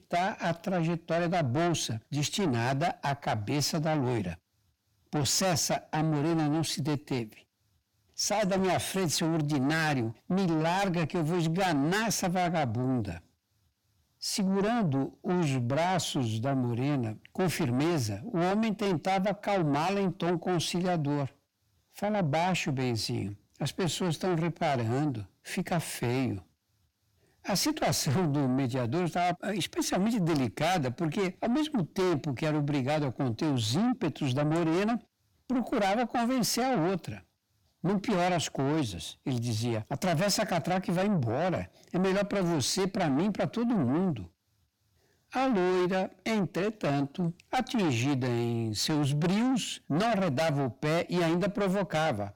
a trajetória da bolsa, destinada à cabeça da loira. Possessa, a morena não se deteve. Sai da minha frente, seu ordinário. Me larga que eu vou esganar essa vagabunda. Segurando os braços da morena com firmeza, o homem tentava acalmá-la em tom conciliador. Fala baixo, Benzinho. As pessoas estão reparando, fica feio. A situação do mediador estava especialmente delicada, porque, ao mesmo tempo que era obrigado a conter os ímpetos da morena, procurava convencer a outra. Não piora as coisas, ele dizia. Atravessa a catraca e vai embora. É melhor para você, para mim, para todo mundo. A loira, entretanto, atingida em seus brios, não arredava o pé e ainda provocava.